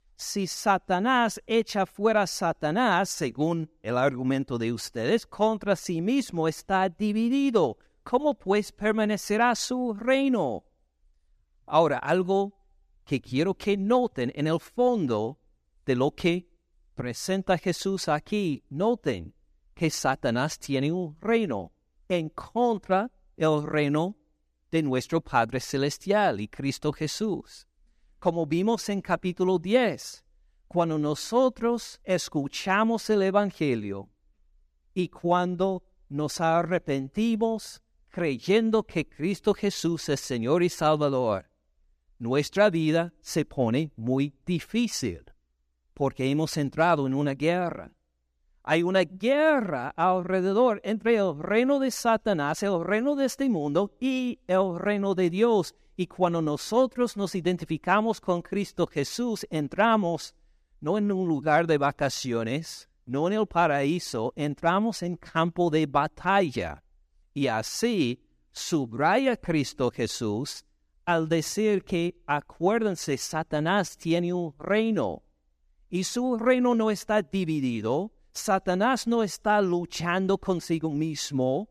Si Satanás echa fuera a Satanás, según el argumento de ustedes, contra sí mismo está dividido. ¿Cómo pues permanecerá su reino? Ahora algo que quiero que noten en el fondo de lo que presenta Jesús aquí: noten que Satanás tiene un reino en contra el reino de nuestro Padre celestial y Cristo Jesús como vimos en capítulo 10, cuando nosotros escuchamos el Evangelio y cuando nos arrepentimos creyendo que Cristo Jesús es Señor y Salvador, nuestra vida se pone muy difícil, porque hemos entrado en una guerra. Hay una guerra alrededor entre el reino de Satanás, el reino de este mundo y el reino de Dios y cuando nosotros nos identificamos con Cristo Jesús entramos no en un lugar de vacaciones no en el paraíso entramos en campo de batalla y así subraya Cristo Jesús al decir que acuérdense satanás tiene un reino y su reino no está dividido satanás no está luchando consigo mismo